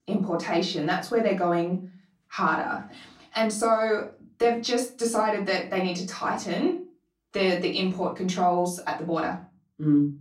importation. That's where they're going harder, and so they've just decided that they need to tighten the the import controls at the border. Mm.